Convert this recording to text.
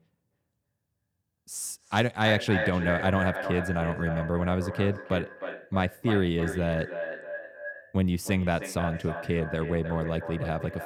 I actually don't know. I don't have kids and I don't remember when I was a kid, but my theory is that when you sing that song to a kid, they're way more likely to have like a